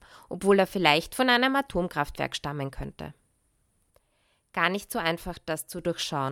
obwohl er vielleicht von einem Atomkraftwerk stammen könnte. Gar nicht so einfach, das zu